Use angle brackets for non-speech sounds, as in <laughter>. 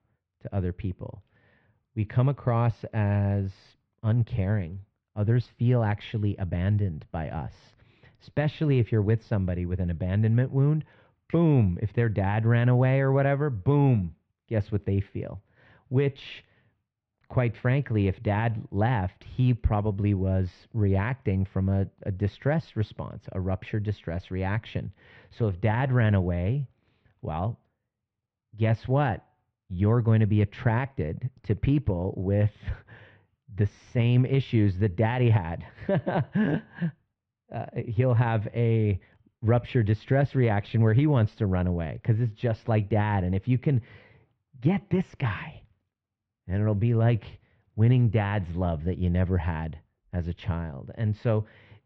to other people. We come across as uncaring. Others feel actually abandoned by us, especially if you're with somebody with an abandonment wound. Boom, if their dad ran away or whatever, boom, guess what they feel? Which, quite frankly, if dad left, he probably was reacting from a, a distress response, a ruptured distress reaction. So if dad ran away, well, guess what? You're going to be attracted to people with the same issues that daddy had. <laughs> uh, he'll have a rupture distress reaction where he wants to run away cuz it's just like dad and if you can get this guy and it'll be like winning dad's love that you never had as a child. And so